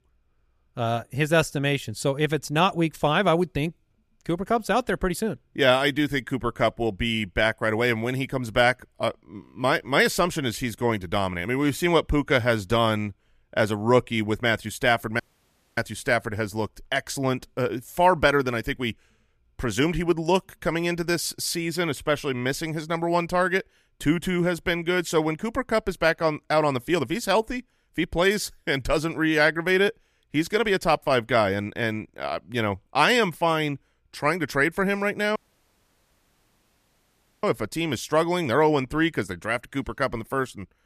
his estimation. So if it's not week five, I would think Cooper Cup's out there pretty soon. Yeah, I do think Cooper Cup will be back right away. And when he comes back, uh, my my assumption is he's going to dominate. I mean, we've seen what Puka has done as a rookie with Matthew Stafford. Matthew Stafford has looked excellent, uh, far better than I think we. Presumed he would look coming into this season, especially missing his number one target. 2 2 has been good. So when Cooper Cup is back on, out on the field, if he's healthy, if he plays and doesn't re aggravate it, he's going to be a top five guy. And, and uh, you know, I am fine trying to trade for him right now. If a team is struggling, they're 0 3 because they drafted Cooper Cup in the first and